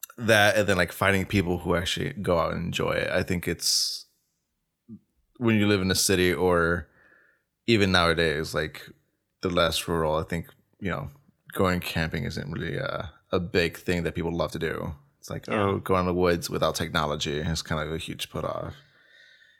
that and then like finding people who actually go out and enjoy it i think it's when you live in a city or even nowadays like the less rural i think you know going camping isn't really a, a big thing that people love to do it's like oh going in the woods without technology is kind of like a huge put-off